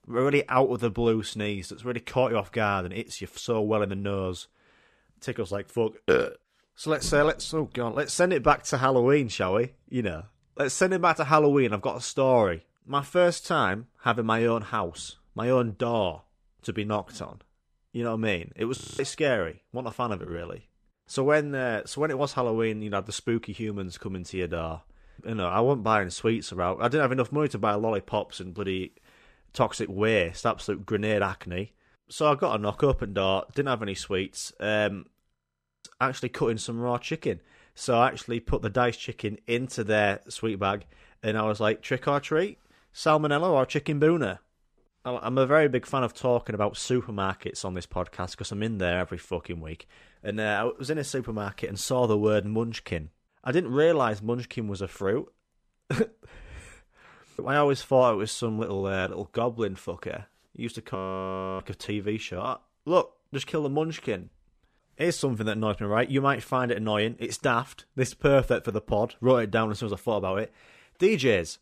A really out of the blue sneeze that's really caught you off guard and hits you so well in the nose. It tickles like fuck. so let's say uh, let's oh go on let's send it back to halloween shall we? you know let's send it back to halloween. i've got a story. my first time having my own house. My own door to be knocked on, you know what I mean? It was quite scary. I'm not a fan of it, really. So when, uh, so when it was Halloween, you know, the spooky humans come to your door. You know, I wasn't buying sweets around. I didn't have enough money to buy lollipops and bloody toxic waste, absolute grenade acne. So I got a knock up and door. Didn't have any sweets. Um, actually cutting some raw chicken. So I actually put the diced chicken into their sweet bag, and I was like, trick or treat, salmonella or chicken booner. I'm a very big fan of talking about supermarkets on this podcast because I'm in there every fucking week. And uh, I was in a supermarket and saw the word munchkin. I didn't realise munchkin was a fruit. I always thought it was some little uh, little goblin fucker. You used to call like a TV show. Look, just kill the munchkin. Here's something that annoys me. Right, you might find it annoying. It's daft. This is perfect for the pod. Wrote it down as soon as I thought about it. DJs.